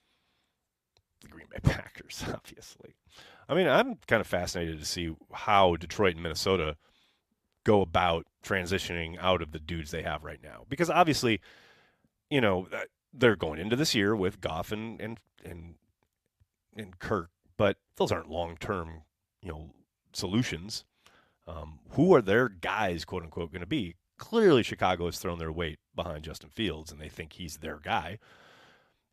The Green Bay Packers, obviously. I mean, I'm kind of fascinated to see how Detroit and Minnesota go about transitioning out of the dudes they have right now because obviously you know they're going into this year with goff and and and, and kirk but those aren't long-term you know solutions um who are their guys quote unquote going to be clearly chicago has thrown their weight behind justin fields and they think he's their guy